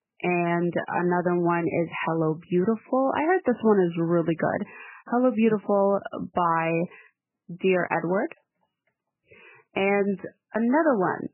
And another one is Hello Beautiful. I heard this one is really good. Hello Beautiful by Dear Edward. And another one,